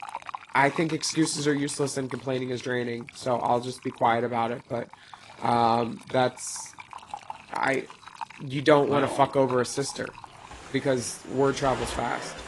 i think excuses are useless and complaining is draining so i'll just be quiet about it but um that's i you don't wow. want to fuck over a sister because word travels fast